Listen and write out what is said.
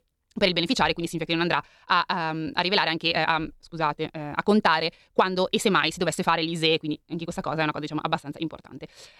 per il beneficiario, quindi significa che non andrà a, a, a rivelare anche eh, a, scusate eh, a contare quando e se mai si dovesse fare l'ISE, quindi anche questa cosa è una cosa, diciamo, abbastanza importante.